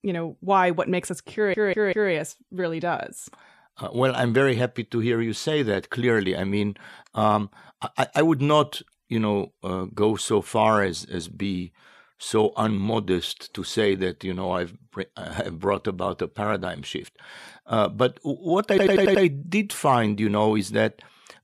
um, you know, why what makes us curious really does. Uh, well, I'm very happy to hear you say that. Clearly, I mean, um, I, I would not, you know, uh, go so far as as be so unmodest to say that you know I've, I've brought about a paradigm shift. Uh, but what i did find, you know, is that